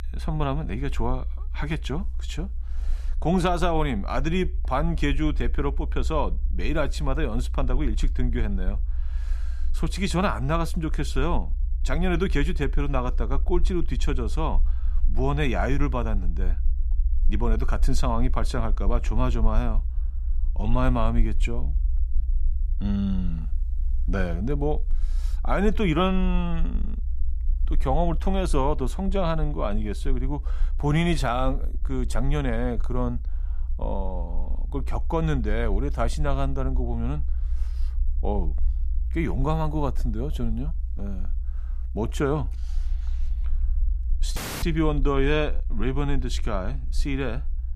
선물하면 애기가 좋아하겠죠? 그쵸? 0445님, 아들이 반 개주 대표로 뽑혀서 매일 아침마다 연습한다고 일찍 등교했네요. 솔직히 저는 안 나갔으면 좋겠어요. 작년에도 계주 대표로 나갔다가 꼴찌로 뒤쳐져서 무언의 야유를 받았는데, 이번에도 같은 상황이 발생할까봐 조마조마해요. 엄마의 마음이겠죠? 음, 네. 근데 뭐, 아이는 또 이런, 또 경험을 통해서 더 성장하는 거 아니겠어요? 그리고 본인이 장, 그 작년에 그런, 어, 걸 겪었는데, 올해 다시 나간다는 거 보면은, 어꽤 용감한 것 같은데요? 저는요? 예. 네. 멋져요. 스티비 원더의 Ribbon in the Sky, s e 의